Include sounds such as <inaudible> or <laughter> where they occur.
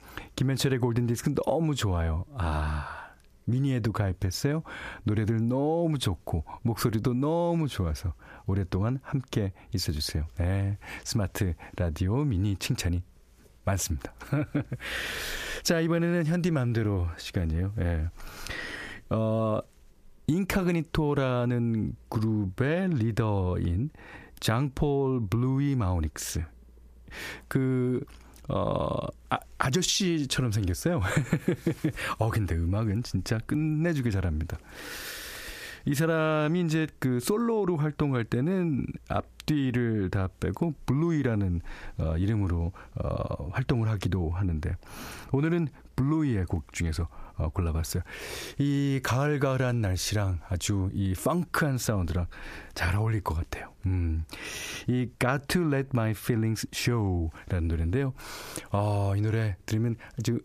김현철의 골든 디스크 너무 좋아요. 아, 미니에도 가입했어요. 노래들 너무 좋고 목소리도 너무 좋아서 오랫동안 함께 있어주세요. 네, 스마트 라디오 미니 칭찬이 많습니다. <laughs> 자, 이번에는 현디 맘대로 시간이에요. 예. 네. 어. 인카그니토라는 그룹의 리더인 장폴 블루이 마오닉스, 그어 아저씨처럼 생겼어요. <laughs> 어, 근데 음악은 진짜 끝내주게 잘합니다. 이 사람이 이제 그 솔로로 활동할 때는 앞뒤를 다 빼고 블루이라는 어, 이름으로 어, 활동을 하기도 하는데 오늘은 블루이의 곡 중에서. 어, 골라봤어요. 이 가을 가을한 날씨랑 아주 이 펑크한 사운드랑 잘 어울릴 것 같아요. 음, 이 Got to Let My Feelings Show라는 노래인데요. 아이 어, 노래 들으면 아주